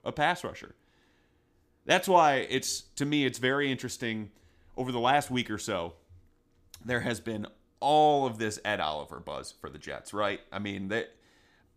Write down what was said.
a pass rusher that's why it's to me it's very interesting over the last week or so there has been all of this Ed Oliver buzz for the Jets, right? I mean, they